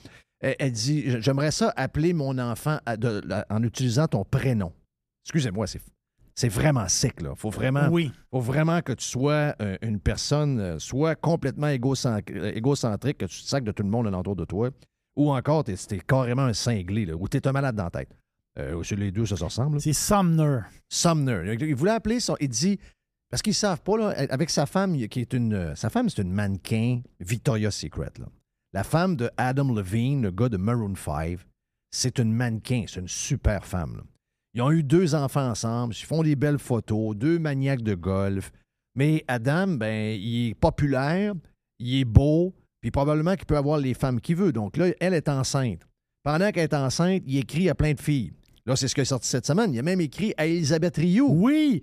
elle, elle dit « j'aimerais ça appeler mon enfant en utilisant ton prénom ». Excusez-moi, c'est fou. C'est vraiment sec là. Faut vraiment, oui. faut vraiment que tu sois une personne euh, soit complètement égocentrique, égocentrique, que tu te sacres de tout le monde alentour de toi, ou encore tu es carrément un cinglé, là, ou tu t'es un malade dans la tête. Euh, aussi les deux, ça se ressemble. C'est Sumner. Sumner. Il voulait appeler ça. Il dit... Parce qu'ils savent pas, là, avec sa femme, qui est une... Sa femme, c'est une mannequin, Victoria Secret, là. La femme de Adam Levine, le gars de Maroon 5, c'est une mannequin. C'est une super femme, là. Ils ont eu deux enfants ensemble, ils font des belles photos, deux maniaques de golf. Mais Adam, ben, il est populaire, il est beau, puis probablement qu'il peut avoir les femmes qu'il veut. Donc là, elle est enceinte. Pendant qu'elle est enceinte, il écrit à plein de filles. Là, c'est ce qu'il a sorti cette semaine. Il a même écrit à Elisabeth Rioux. Oui!